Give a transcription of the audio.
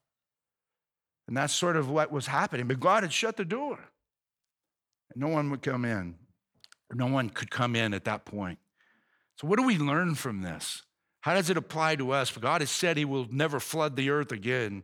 And that's sort of what was happening. But God had shut the door. No one would come in. Or no one could come in at that point. So, what do we learn from this? How does it apply to us? For God has said he will never flood the earth again,